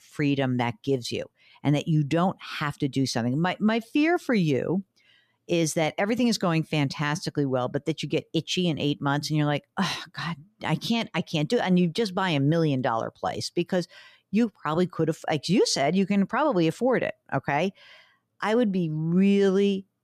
freedom that gives you and that you don't have to do something. my, my fear for you is that everything is going fantastically well but that you get itchy in eight months and you're like oh god i can't i can't do it and you just buy a million dollar place because you probably could have like you said you can probably afford it okay i would be really